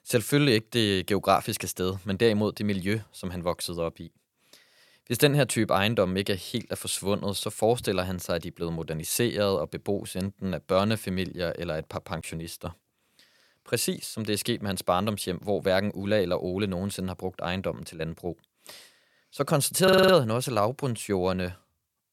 Selvfølgelig ikke det geografiske sted, men derimod det miljø, som han voksede op i. Hvis den her type ejendom ikke er helt er forsvundet, så forestiller han sig, at de er blevet moderniseret og beboes enten af børnefamilier eller et par pensionister. Præcis som det er sket med hans barndomshjem, hvor hverken Ulla eller Ole nogensinde har brugt ejendommen til landbrug. Så konstaterede han også lavbundsjordene